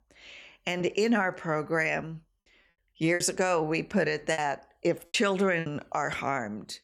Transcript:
And in our program, years ago, we put it that if children are harmed,